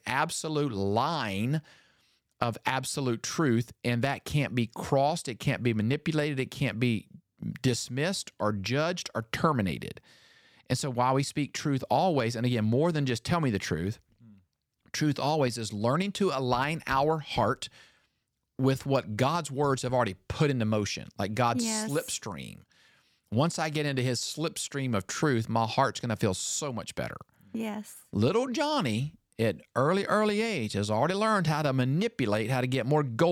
absolute line of absolute truth, and that can't be crossed. It can't be manipulated. It can't be dismissed or judged or terminated. And so, while we speak truth always, and again, more than just tell me the truth, truth always is learning to align our heart with what God's words have already put into motion, like God's yes. slipstream. Once I get into his slipstream of truth, my heart's gonna feel so much better. Yes, little Johnny, at early, early age, has already learned how to manipulate, how to get more